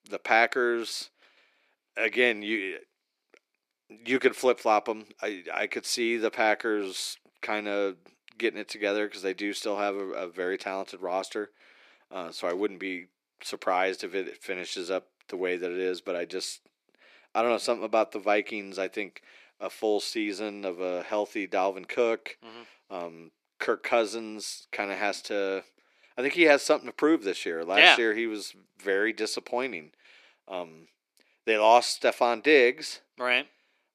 the Packers again you you could flip flop them I I could see the Packers kind of getting it together because they do still have a, a very talented roster, uh, so I wouldn't be surprised if it finishes up the way that it is. But I just I don't know something about the Vikings. I think a full season of a healthy Dalvin Cook. Mm-hmm um Kirk Cousins kind of has to I think he has something to prove this year. Last yeah. year he was very disappointing. Um they lost Stefan Diggs. Right.